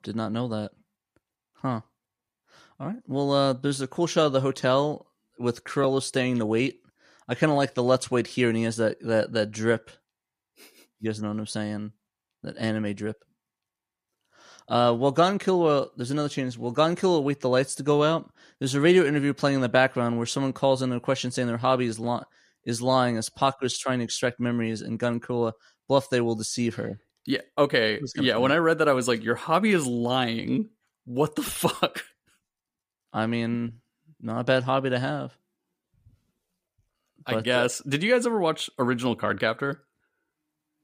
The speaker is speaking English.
did not know that. Huh. All right. Well, uh, there's a cool shot of the hotel with Kururu staying to wait. I kind of like the let's wait here and he has that, that, that drip. You guys know what I'm saying? That anime drip. Uh, well, will Gun Killua, there's another change. Will Gunkilla wait the lights to go out? There's a radio interview playing in the background where someone calls in a question saying their hobby is li- is lying as Pac is trying to extract memories and Gunkilla bluff they will deceive her. Yeah. Okay. Yeah. Play? When I read that, I was like, "Your hobby is lying." What the fuck? I mean, not a bad hobby to have. But I guess. The- Did you guys ever watch Original Card Captor?